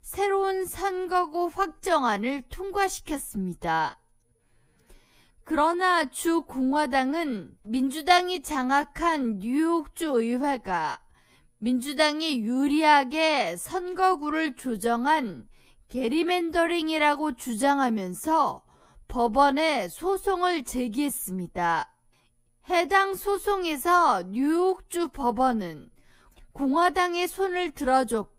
새로운 선거구 확정안을 통과시켰습니다. 그러나 주 공화당은 민주당이 장악한 뉴욕주 의회가 민주당이 유리하게 선거구를 조정한 게리맨더링이라고 주장하면서 법원에 소송을 제기했습니다. 해당 소송에서 뉴욕주 법원은 공화당의 손을